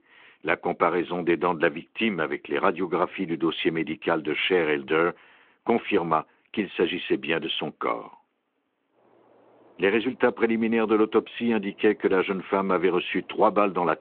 La comparaison des dents de la victime avec les radiographies du dossier médical de Cher Elder confirma qu'il s'agissait bien de son corps. Les résultats préliminaires de l'autopsie indiquaient que la jeune femme avait reçu trois balles dans la